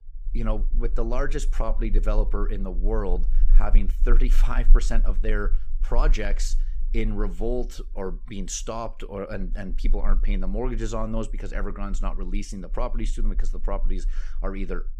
you know with the largest property developer in the world having 35% of their projects in revolt or being stopped or and, and people aren't paying the mortgages on those because Evergrande's not releasing the properties to them because the properties are either